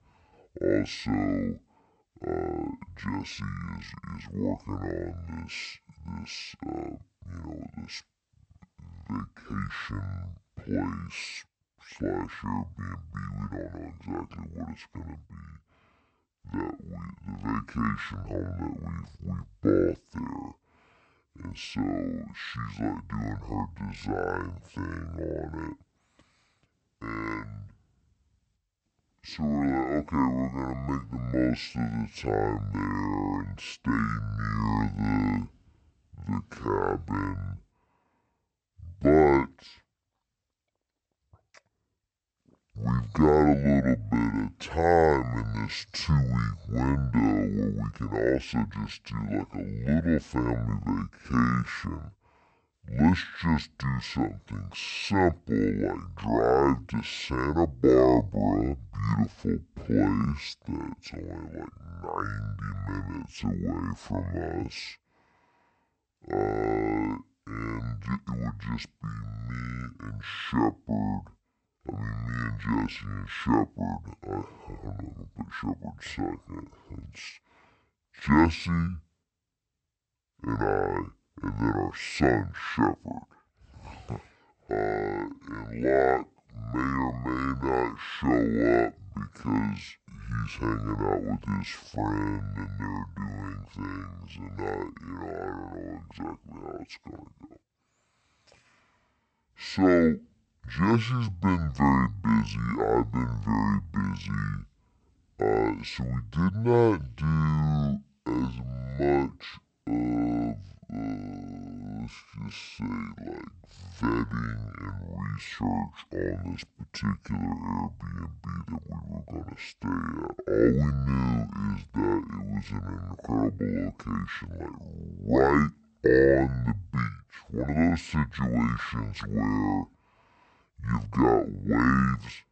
Also, uh, Jesse is, is working on this this uh, you know this vacation place slash Airbnb. We don't know exactly what it's going to be that we the vacation home that we we bought there and so she's like doing her design thing on it and so we're like okay we're gonna make the most of the time there and stay near the, the cabin but we've got a little bit of time in this two week window where we can also just do like a little family vacation let's just do something simple like drive to santa barbara beautiful place that's only like 90 minutes away from us uh, and it would just be me and shepard I mean, me and Jesse and Shepard, I'm I not going to put Shepherd second. It's Jesse and I, and then our son Shepherd. uh, and Locke may or may not show up because he's hanging out with his friend and they're doing things, and I, you know, I don't know exactly how it's going to go. So Jesse's been very busy. I've been very busy. Uh, so, we did not do as much of, uh, let's just say, like vetting and research on this particular Airbnb that we were going to stay at. All we knew is that it was in an incredible location, like right on the beach. One of those situations where you've got waves